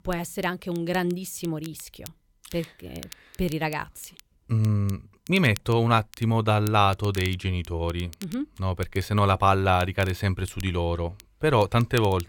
può essere anche un grandissimo rischio, perché per i ragazzi Mm, mi metto un attimo dal lato dei genitori, mm-hmm. no? perché sennò la palla ricade sempre su di loro. Però tante